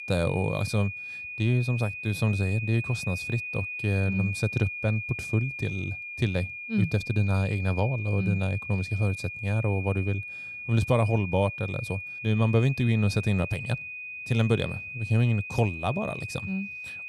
Och, alltså, det är ju som sagt som du som säger, det är kostnadsfritt och eh, mm. de sätter upp en portfölj till, till dig mm. utefter dina egna val och mm. dina ekonomiska förutsättningar och vad du vill. Om du vill spara hållbart eller så. Du, man behöver inte gå in och sätta in några pengar. Till att börja med. Vi kan ju ingen kolla bara. Liksom. Mm.